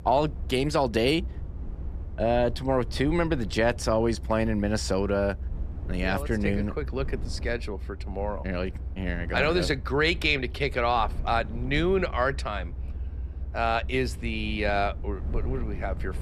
all games all day uh, tomorrow too remember the jets always playing in minnesota in the well, afternoon let's take a quick look at the schedule for tomorrow here, like, here I, go, I know there's a great game to kick it off uh, noon our time uh, is the uh, what, what do we have for your